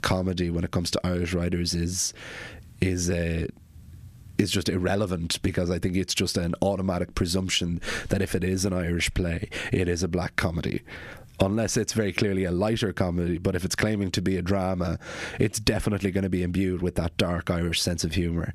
comedy" when it comes to Irish writers is, is a, uh, is just irrelevant because I think it's just an automatic presumption that if it is an Irish play, it is a black comedy. Unless it's very clearly a lighter comedy, but if it's claiming to be a drama, it's definitely going to be imbued with that dark Irish sense of humour,